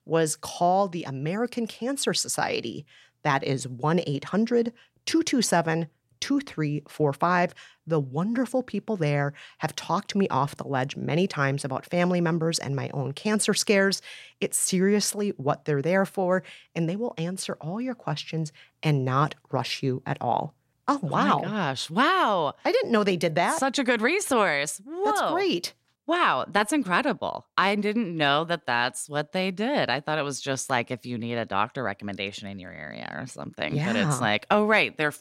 was call the american cancer society that is 1-800-227 Two, three, four, five. The wonderful people there have talked me off the ledge many times about family members and my own cancer scares. It's seriously what they're there for, and they will answer all your questions and not rush you at all. Oh wow! Oh my gosh, wow! I didn't know they did that. Such a good resource. Whoa. That's great. Wow, that's incredible. I didn't know that that's what they did. I thought it was just like if you need a doctor recommendation in your area or something. Yeah. But it's like, oh, right, they're